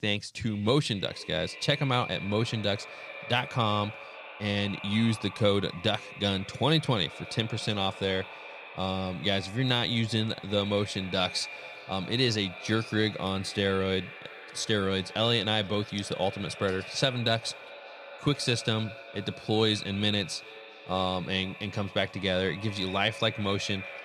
to Motion Ducks guys. Check them out at Motion dot com and use the code Duck Gun twenty twenty for ten percent off there. Um guys, if you're not using the motion ducks, um it is a jerk rig on steroid steroids. Elliot and I both use the ultimate spreader. Seven ducks, quick system. It deploys in minutes um, and and comes back together. It gives you lifelike motion